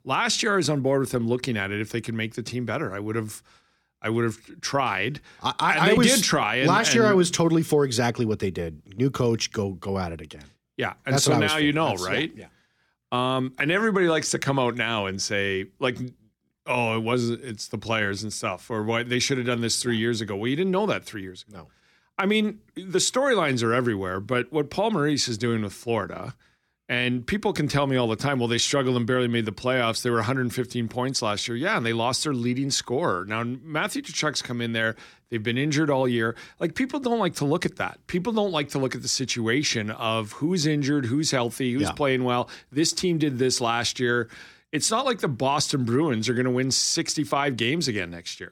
Last year I was on board with them looking at it if they could make the team better. I would have, I would have tried. And I, I was, did try and, last year. And, I was totally for exactly what they did. New coach, go go at it again. Yeah, and, and so now you know, That's right? Still, yeah. Um, and everybody likes to come out now and say like, oh, it was not it's the players and stuff, or why well, they should have done this three years ago. We well, didn't know that three years ago. No. I mean, the storylines are everywhere, but what Paul Maurice is doing with Florida, and people can tell me all the time, well, they struggled and barely made the playoffs. They were 115 points last year. Yeah, and they lost their leading scorer. Now, Matthew Chuck's come in there. They've been injured all year. Like, people don't like to look at that. People don't like to look at the situation of who's injured, who's healthy, who's yeah. playing well. This team did this last year. It's not like the Boston Bruins are going to win 65 games again next